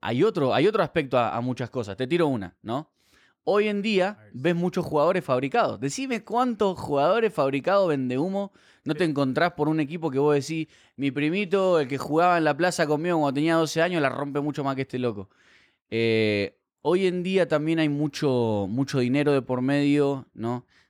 hay, otro, hay otro aspecto a, a muchas cosas. Te tiro una, ¿no? Hoy en día ves muchos jugadores fabricados. Decime cuántos jugadores fabricados vende humo no te encontrás por un equipo que vos decís, mi primito, el que jugaba en la plaza conmigo cuando tenía 12 años, la rompe mucho más que este loco. Eh, hoy en día también hay mucho, mucho dinero de por medio, ¿no?